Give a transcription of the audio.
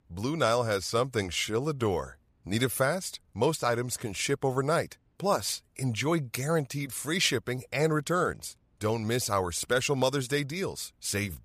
Blue Nile has something she'll adore. Need it fast? Most items can ship overnight. Plus, enjoy guaranteed free shipping and returns. Don't miss our special Mother's Day deals. Save